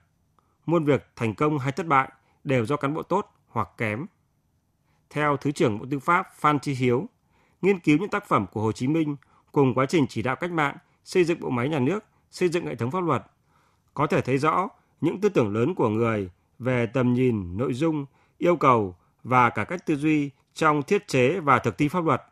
Muôn việc thành công hay thất bại đều do cán bộ tốt hoặc kém. Theo Thứ trưởng Bộ Tư pháp Phan Chi Hiếu, nghiên cứu những tác phẩm của Hồ Chí Minh cùng quá trình chỉ đạo cách mạng, xây dựng bộ máy nhà nước, xây dựng hệ thống pháp luật, có thể thấy rõ những tư tưởng lớn của người về tầm nhìn, nội dung, yêu cầu và cả cách tư duy trong thiết chế và thực thi pháp luật.